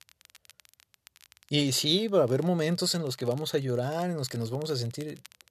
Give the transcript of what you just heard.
Y sí, va a haber momentos en los que vamos a llorar, en los que nos vamos a sentir